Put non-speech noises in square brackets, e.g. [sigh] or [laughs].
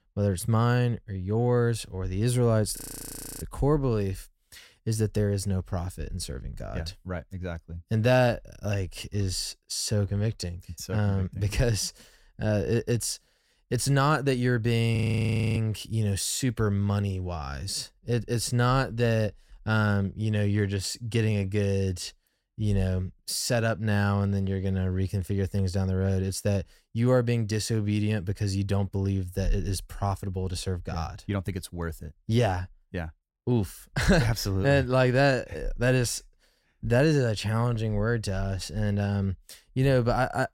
whether it's mine or yours or the Israelites, the core belief is that there is no profit in serving God? Yeah, right, exactly, and that like is so convicting, it's so um, convicting. because uh, it, it's it's not that you're being you know super money wise. It, it's not that um, you know you're just getting a good you know set now and then you're gonna reconfigure things down the road. It's that you are being disobedient because you don't believe that it is profitable to serve God. Yeah. You don't think it's worth it. Yeah. Oof! Absolutely, [laughs] and like that—that that is, that is a challenging word to us. And, um, you know, but I,